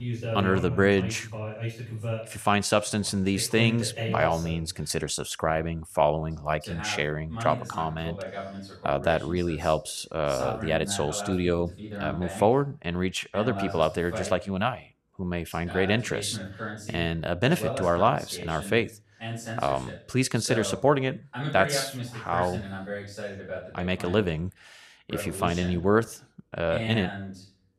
Under the Bridge. If you find substance in these things, by all means, consider subscribing, following, liking, sharing, drop a comment. Uh, that really helps uh, the Added Soul Studio. Uh, move forward and reach other people out there just like you and I who may find great interest and a benefit to our lives and our faith. Um, please consider supporting it. That's how I make a living. If you find any worth uh, in it,